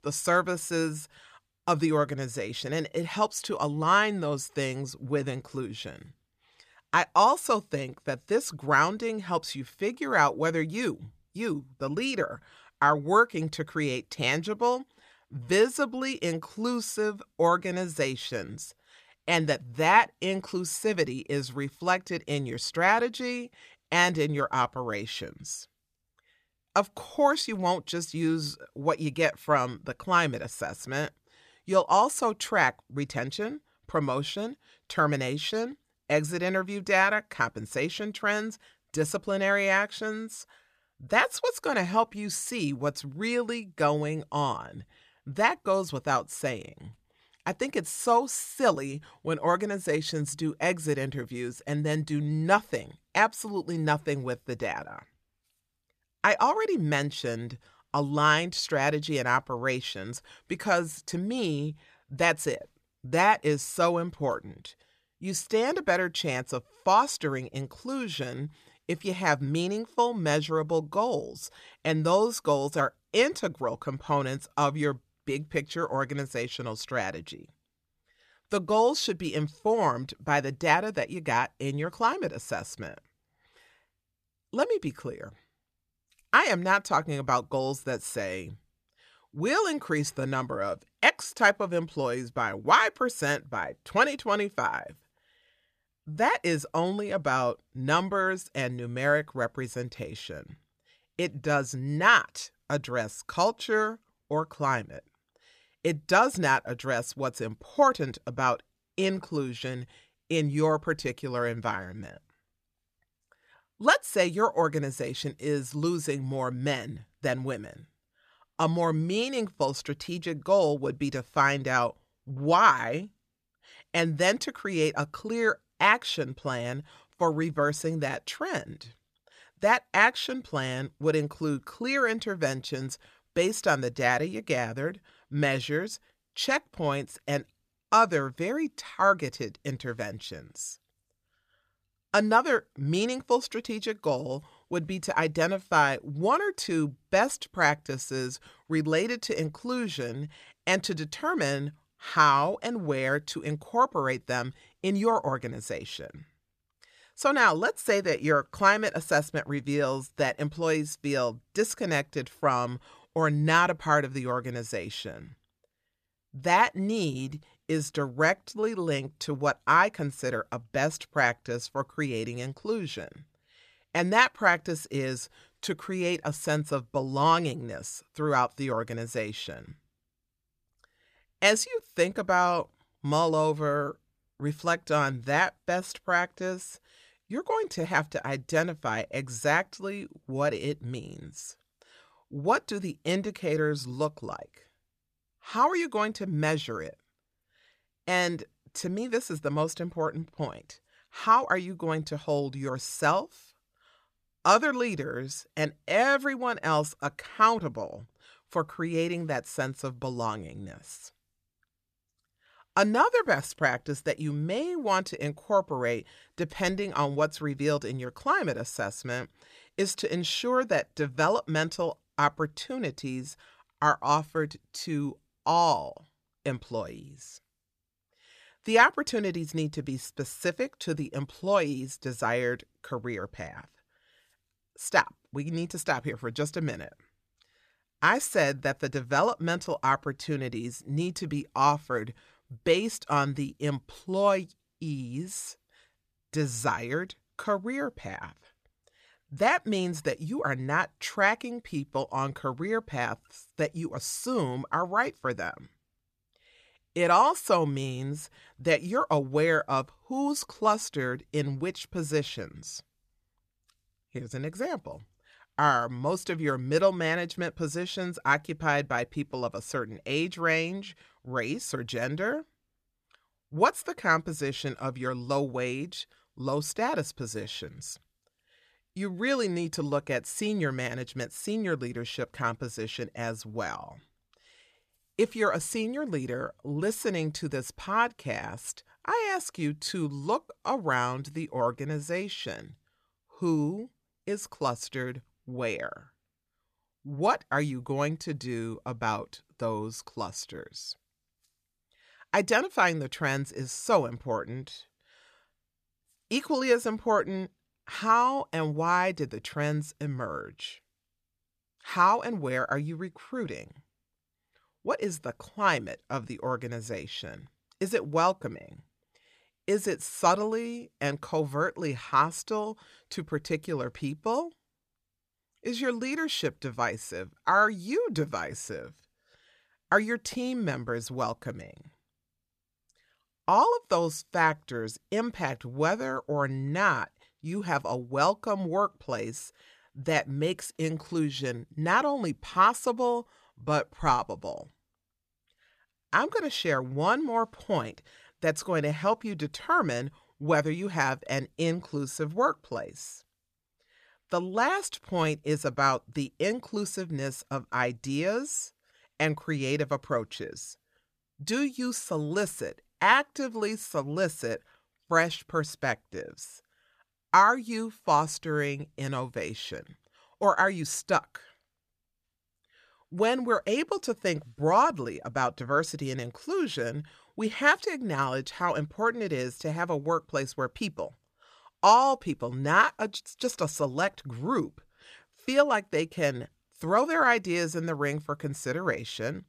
the services of the organization and it helps to align those things with inclusion. I also think that this grounding helps you figure out whether you, you, the leader, are working to create tangible, visibly inclusive organizations and that that inclusivity is reflected in your strategy and in your operations. Of course, you won't just use what you get from the climate assessment You'll also track retention, promotion, termination, exit interview data, compensation trends, disciplinary actions. That's what's going to help you see what's really going on. That goes without saying. I think it's so silly when organizations do exit interviews and then do nothing, absolutely nothing with the data. I already mentioned. Aligned strategy and operations because to me, that's it. That is so important. You stand a better chance of fostering inclusion if you have meaningful, measurable goals, and those goals are integral components of your big picture organizational strategy. The goals should be informed by the data that you got in your climate assessment. Let me be clear. I am not talking about goals that say, we'll increase the number of X type of employees by Y percent by 2025. That is only about numbers and numeric representation. It does not address culture or climate. It does not address what's important about inclusion in your particular environment. Let's say your organization is losing more men than women. A more meaningful strategic goal would be to find out why and then to create a clear action plan for reversing that trend. That action plan would include clear interventions based on the data you gathered, measures, checkpoints, and other very targeted interventions. Another meaningful strategic goal would be to identify one or two best practices related to inclusion and to determine how and where to incorporate them in your organization. So, now let's say that your climate assessment reveals that employees feel disconnected from or not a part of the organization. That need is directly linked to what I consider a best practice for creating inclusion. And that practice is to create a sense of belongingness throughout the organization. As you think about mull over reflect on that best practice, you're going to have to identify exactly what it means. What do the indicators look like? How are you going to measure it? And to me, this is the most important point. How are you going to hold yourself, other leaders, and everyone else accountable for creating that sense of belongingness? Another best practice that you may want to incorporate, depending on what's revealed in your climate assessment, is to ensure that developmental opportunities are offered to all employees. The opportunities need to be specific to the employee's desired career path. Stop. We need to stop here for just a minute. I said that the developmental opportunities need to be offered based on the employee's desired career path. That means that you are not tracking people on career paths that you assume are right for them. It also means that you're aware of who's clustered in which positions. Here's an example Are most of your middle management positions occupied by people of a certain age range, race, or gender? What's the composition of your low wage, low status positions? You really need to look at senior management, senior leadership composition as well. If you're a senior leader listening to this podcast, I ask you to look around the organization. Who is clustered where? What are you going to do about those clusters? Identifying the trends is so important. Equally as important, how and why did the trends emerge? How and where are you recruiting? What is the climate of the organization? Is it welcoming? Is it subtly and covertly hostile to particular people? Is your leadership divisive? Are you divisive? Are your team members welcoming? All of those factors impact whether or not you have a welcome workplace that makes inclusion not only possible, but probable. I'm going to share one more point that's going to help you determine whether you have an inclusive workplace. The last point is about the inclusiveness of ideas and creative approaches. Do you solicit, actively solicit fresh perspectives? Are you fostering innovation or are you stuck? When we're able to think broadly about diversity and inclusion, we have to acknowledge how important it is to have a workplace where people, all people, not a, just a select group, feel like they can throw their ideas in the ring for consideration.